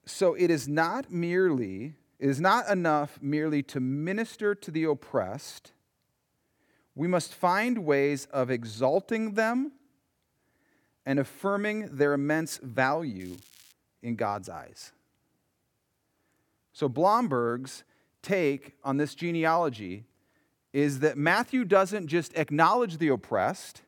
"So it is not merely; it is not enough merely to minister to the oppressed. We must find ways of exalting them." And affirming their immense value in God's eyes. So, Blomberg's take on this genealogy is that Matthew doesn't just acknowledge the oppressed,